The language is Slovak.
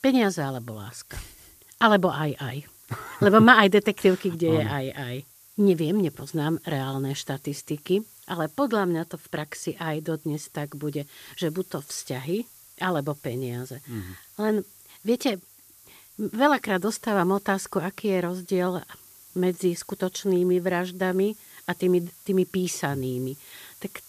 Peniaze alebo láska. Alebo aj-aj. Lebo má aj detektívky, kde je aj-aj. Neviem, nepoznám reálne štatistiky, ale podľa mňa to v praxi aj dodnes tak bude, že buď to vzťahy, alebo peniaze. Mm. Len, viete, veľakrát dostávam otázku, aký je rozdiel medzi skutočnými vraždami a tými, tými písanými. Tak